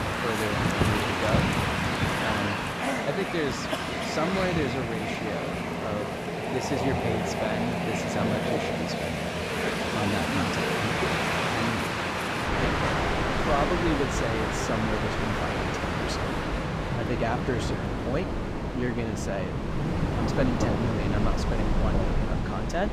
further than it can really go. Um, i think there's. Somewhere there's a ratio of if this is your paid spend, this is how much you should be spending on that content underneath. And I probably would say it's somewhere between five and 10%. I think after a certain point, you're going to say, I'm spending 10 million. I'm not spending 1 million on